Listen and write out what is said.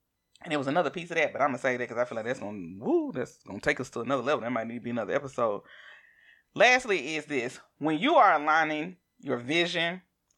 and it was another piece of that, but I'm gonna say that because I feel like that's gonna, woo, that's gonna take us to another level. That might need to be another episode. Lastly, is this when you are aligning your vision,